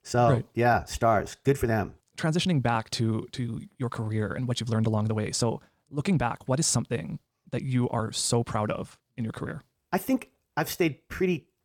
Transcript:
So, right. yeah, stars, good for them. Transitioning back to, to your career and what you've learned along the way. So, looking back, what is something that you are so proud of in your career? I think I've stayed pretty